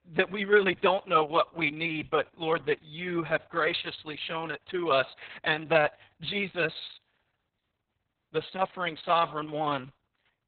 that we really don't know what we need, but Lord, that you have graciously shown it to us, and that Jesus, the suffering sovereign one,